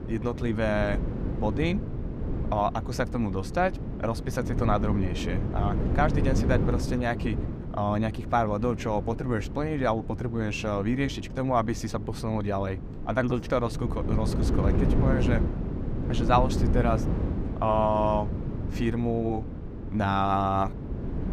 jednotlivé body, a ako sa k tomu dostať, rozpísať si to nadrobnejšie. A každý deň si dať proste nejaký, nejakých pár vodov, čo potrebuješ splniť alebo potrebuješ vyriešiť k tomu, aby si sa posunul ďalej. A tak ľudí. to to rozkusko. Keď ja ti poviem, že, že založ si teraz o, firmu na,